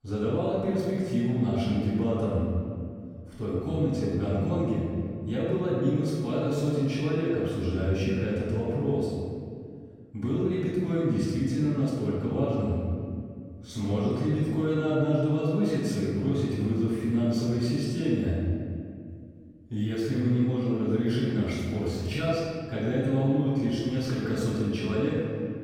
задавало перспективу нашим дебатам. В той комнате в Гонконге я был одним из пары сотен человек, обсуждающих этот вопрос. Был ли биткоин действительно настолько важным? Сможет ли биткоин однажды возвыситься и бросить вызов финансовой системе? Если мы не можем разрешить наш спор сейчас, когда это волнует лишь несколько сотен человек,